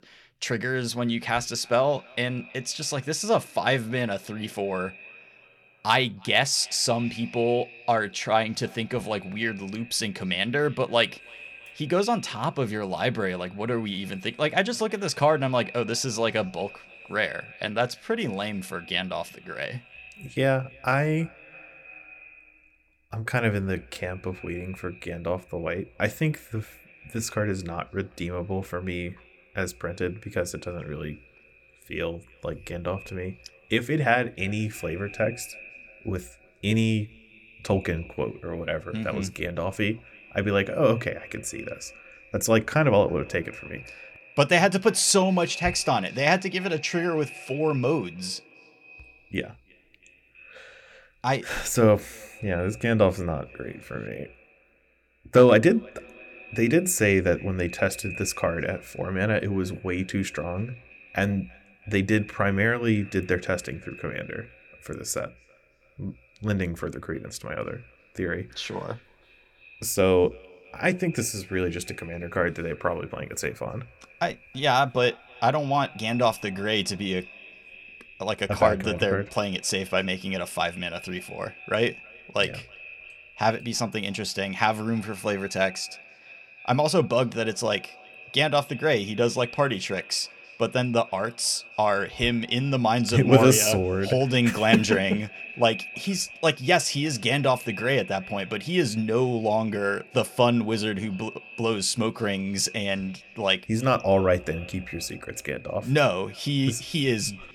triggers when you cast a spell. And it's just like, this is a five man, a three, four. I guess some people are trying to think of like weird loops in commander, but like he goes on top of your library. Like, what are we even thinking? Like, I just look at this card and I'm like, oh, this is like a bulk rare. And that's pretty lame for Gandalf the gray. Yeah, I I'm kind of in the camp of waiting for Gandalf the White. I think the this card is not redeemable for me as printed because it doesn't really feel like Gandalf to me. If it had any flavor text with any Tolkien quote or whatever mm-hmm. that was Gandalf i I'd be like, Oh, okay, I can see this. That's like kind of all it would have taken for me. But they had to put so much text on it. They had to give it a trigger with four modes. Yeah i so yeah this gandalf is not great for me though i did they did say that when they tested this card at four mana it was way too strong and they did primarily did their testing through commander for the set lending further credence to my other theory sure so i think this is really just a commander card that they're probably playing it safe on i yeah but i don't want gandalf the gray to be a like a, a card, that card that they're word. playing it safe by making it a five mana three four right like yeah. have it be something interesting have room for flavor text I'm also bugged that it's like Gandalf the Grey he does like party tricks but then the arts are him in the minds of a sword. holding Glamdring like he's like yes he is Gandalf the Grey at that point but he is no longer the fun wizard who bl- blows smoke rings and like he's not all right then keep your secrets Gandalf no he this... he is.